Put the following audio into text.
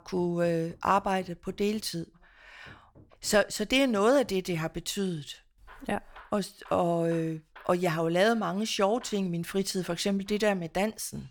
kunnet øh, arbejde på deltid. Så, så det er noget af det, det har betydet. Ja. Og, og, øh, og jeg har jo lavet mange sjove ting i min fritid, for eksempel det der med dansen.